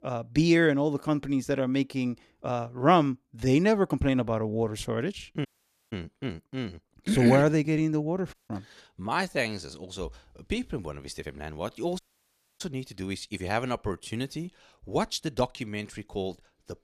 uh, beer and all the companies that are making uh, rum, they never complain about a water shortage. Mm, mm, mm. So mm. where are they getting the water from? My thing is also, people in Buena Vista, land, what you also need to do is, if you have an opportunity, watch the documentary called The